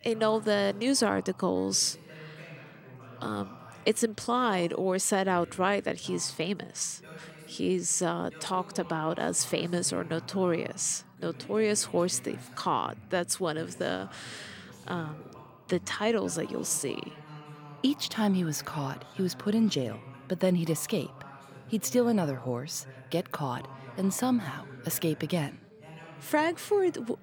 In all the news articles, um, it's implied or said outright that he's famous. He's uh, talked about as famous or notorious. Notorious Horse Thief Caught. That's one of the, um, the titles that you'll see. Each time he was caught, he was put in jail, but then he'd escape. He'd steal another horse, get caught, and somehow escape again. Frankfurt w-